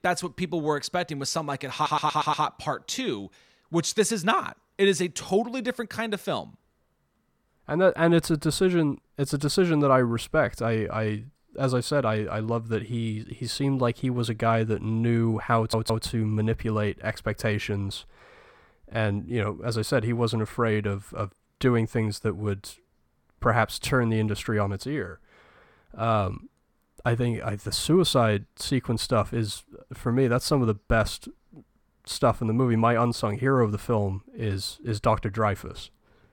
that's what people were expecting with some like it hot part two, which this is not. It is a totally different kind of film. And that, and it's a decision. It's a decision that I respect. I, I, as I said, I, I love that he he seemed like he was a guy that knew how to manipulate expectations, and you know, as I said, he wasn't afraid of of doing things that would. Perhaps turn the industry on its ear. Um, I think I, the suicide sequence stuff is for me that's some of the best stuff in the movie. My unsung hero of the film is is Dr. Dreyfus.